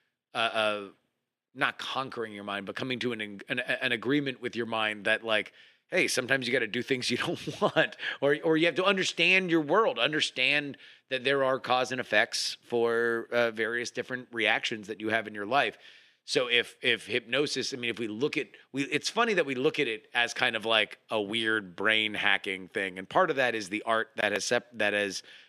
uh. A, not conquering your mind, but coming to an, an an agreement with your mind that, like, hey, sometimes you got to do things you don't want, or or you have to understand your world, understand that there are cause and effects for uh, various different reactions that you have in your life. So if if hypnosis, I mean, if we look at, we it's funny that we look at it as kind of like a weird brain hacking thing, and part of that is the art that has that has